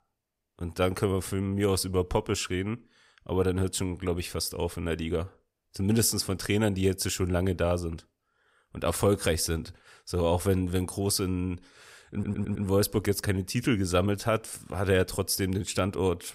und dann können wir von mir aus über Poppisch reden. Aber dann hört es schon, glaube ich, fast auf in der Liga. Zumindest von Trainern, die jetzt schon lange da sind. Und erfolgreich sind. So Auch wenn, wenn Groß in, in Wolfsburg jetzt keine Titel gesammelt hat, hat er ja trotzdem den Standort